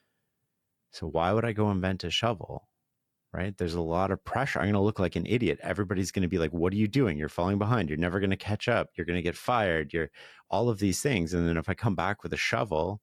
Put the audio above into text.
So why would I go invent a shovel? Right. There's a lot of pressure. I'm going to look like an idiot. Everybody's going to be like, what are you doing? You're falling behind. You're never going to catch up. You're going to get fired. You're all of these things. And then if I come back with a shovel,